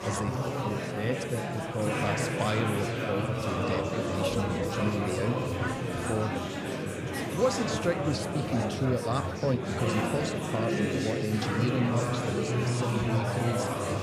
as the, the, the experts would call it, that spiral of poverty and deprivation, and there's no way out for them. Wasn't strictly speaking true at that point, because in Postle Park, there was a lot of engineering works. There was the city bakeries.